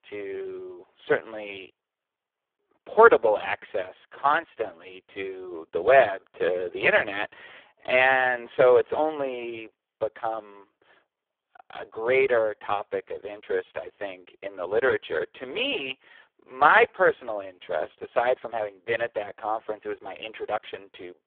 to certainly portable access constantly to the web, to the internet. And so it's only become a greater topic of interest, I think, in the literature. To me, my personal interest aside from having been at that conference it was my introduction to